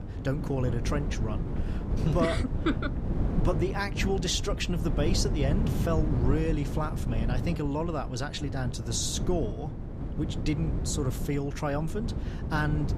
don't call it a trench run, but. But the actual destruction of the base at the end felt really flat for me. And I think a lot of that was actually down to the score, which didn't sort of feel triumphant, and